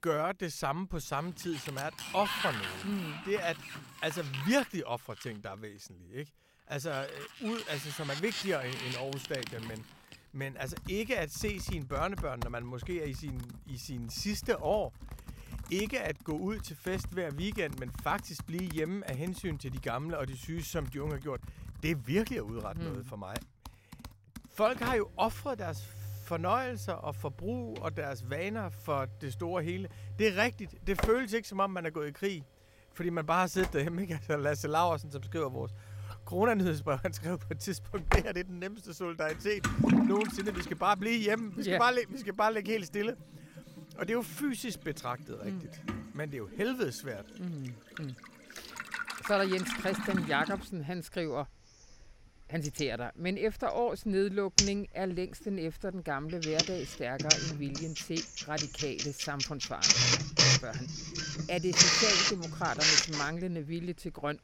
gøre det samme på samme tid, som er at ofre noget. Mm. Det er at altså virkelig ofre ting der er væsentlig. Altså ud, altså, som er vigtigere end en Stadion. men men altså ikke at se sine børnebørn, når man måske er i sin i sin sidste år. Ikke at gå ud til fest hver weekend, men faktisk blive hjemme af hensyn til de gamle og de syge, som de unge har gjort. Det er virkelig at udrette mm. noget for mig. Folk har jo ofret deres fornøjelser og forbrug og deres vaner for det store hele. Det er rigtigt. Det føles ikke, som om man er gået i krig, fordi man bare har siddet derhjemme, ikke? Altså, Lasse Laursen, som skriver vores kronanydelsbøger, han skriver på et tidspunkt, det her det er den nemmeste solidaritet nogensinde. Vi skal bare blive hjemme. Vi skal yeah. bare ligge helt stille. Og det er jo fysisk betragtet, rigtigt. Mm. Men det er jo svært. Mm. Mm. Så er der Jens Christian Jacobsen, han skriver... Han citerer dig, men efter års nedlukning er længsten efter den gamle hverdag stærkere end viljen til radikale samfundsforandringer. Så spørger han, er det socialdemokraternes manglende vilje til grøn